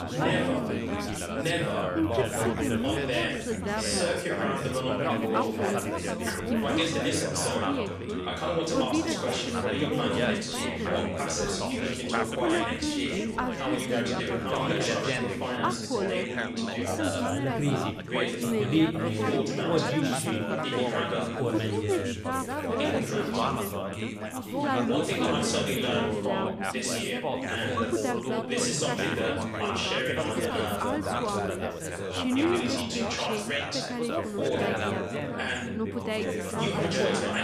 al domnului Darcy, încât se temu să dea vreun răspuns. Apoi, schimbând brusc subiectul, vorbirea despre lucruri lipsite de importanță, până când ajunseră la parohie. Acolo, Închisă în camera ei, imediat după plecarea musafirului, putu medita fără să fie întreruptă la lucrurile pe care le auzise. Nu putea crede că ar fi fost vorba despre alți oameni și nu despre cei pe care îi cunoștea ea. Nu putea exista pe lume